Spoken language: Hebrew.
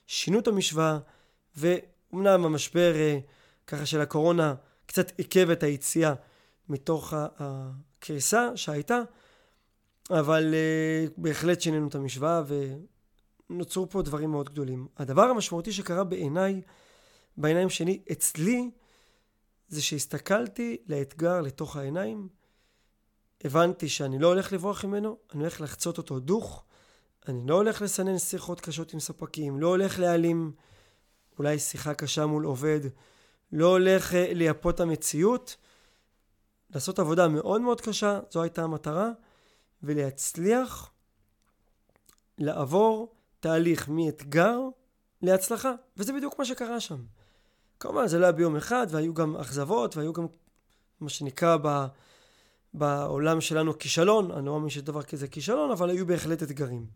את המשוואה, ואומנם המשבר ככה של הקורונה קצת עיכב את היציאה מתוך הקריסה שהייתה, אבל בהחלט שינינו את המשוואה ונוצרו פה דברים מאוד גדולים. הדבר המשמעותי שקרה בעיניי, בעיניים שני אצלי, זה שהסתכלתי לאתגר לתוך העיניים, הבנתי שאני לא הולך לברוח ממנו, אני הולך לחצות אותו דוך, אני לא הולך לסנן שיחות קשות עם ספקים, לא הולך להעלים אולי שיחה קשה מול עובד, לא הולך לייפות המציאות. לעשות עבודה מאוד מאוד קשה, זו הייתה המטרה, ולהצליח לעבור תהליך מאתגר להצלחה, וזה בדיוק מה שקרה שם. כמובן זה לא היה ביום אחד, והיו גם אכזבות, והיו גם מה שנקרא ב, בעולם שלנו כישלון, אני לא מאמין שיש דבר כזה כישלון, כישלון, אבל היו בהחלט אתגרים.